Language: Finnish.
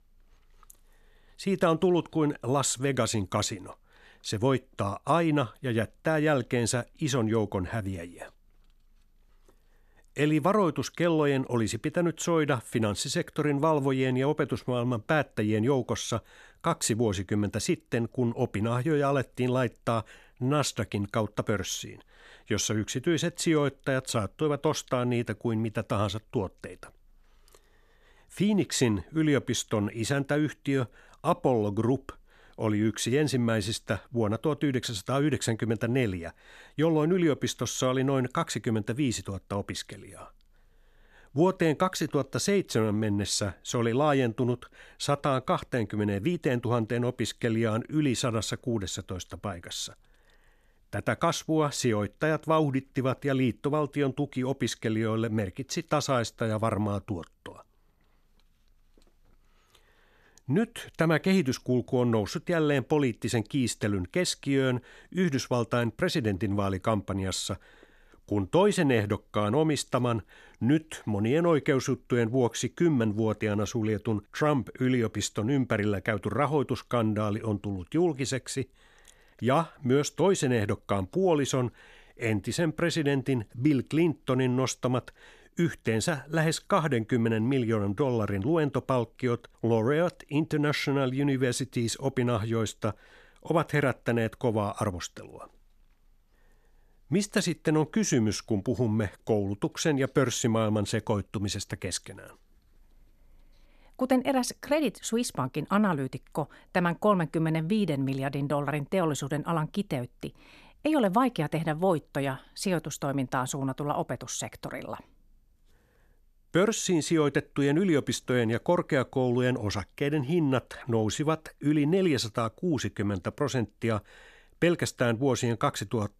Siitä on tullut kuin Las Vegasin kasino. Se voittaa aina ja jättää jälkeensä ison joukon häviäjiä. Eli varoituskellojen olisi pitänyt soida finanssisektorin valvojien ja opetusmaailman päättäjien joukossa kaksi vuosikymmentä sitten, kun opinahjoja alettiin laittaa Nasdaqin kautta pörssiin, jossa yksityiset sijoittajat saattoivat ostaa niitä kuin mitä tahansa tuotteita. Phoenixin yliopiston isäntäyhtiö Apollo Group – oli yksi ensimmäisistä vuonna 1994, jolloin yliopistossa oli noin 25 000 opiskelijaa. Vuoteen 2007 mennessä se oli laajentunut 125 000 opiskelijaan yli 116 paikassa. Tätä kasvua sijoittajat vauhdittivat ja liittovaltion tuki opiskelijoille merkitsi tasaista ja varmaa tuottoa. Nyt tämä kehityskulku on noussut jälleen poliittisen kiistelyn keskiöön Yhdysvaltain presidentinvaalikampanjassa, kun toisen ehdokkaan omistaman, nyt monien oikeusuttujen vuoksi vuotiaana suljetun Trump-yliopiston ympärillä käyty rahoituskandaali on tullut julkiseksi, ja myös toisen ehdokkaan puolison, entisen presidentin Bill Clintonin nostamat Yhteensä lähes 20 miljoonan dollarin luentopalkkiot Laureate International Universities opinahjoista ovat herättäneet kovaa arvostelua. Mistä sitten on kysymys, kun puhumme koulutuksen ja pörssimaailman sekoittumisesta keskenään? Kuten eräs Credit Suisse Bankin analyytikko tämän 35 miljardin dollarin teollisuuden alan kiteytti, ei ole vaikea tehdä voittoja sijoitustoimintaa suunnatulla opetussektorilla. Pörssiin sijoitettujen yliopistojen ja korkeakoulujen osakkeiden hinnat nousivat yli 460 prosenttia pelkästään vuosien